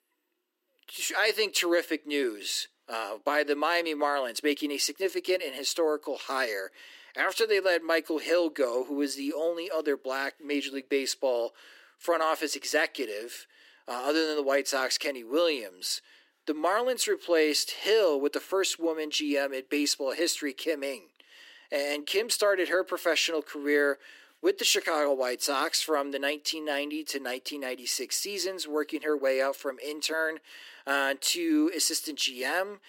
uh, I think terrific news uh, by the Miami Marlins making a significant and historical hire. After they let Michael Hill go, who was the only other black Major League Baseball front office executive, uh, other than the White Sox Kenny Williams, the Marlins replaced Hill with the first woman GM in baseball history, Kim Ng and kim started her professional career with the chicago white sox from the 1990 to 1996 seasons working her way out from intern uh, to assistant gm uh,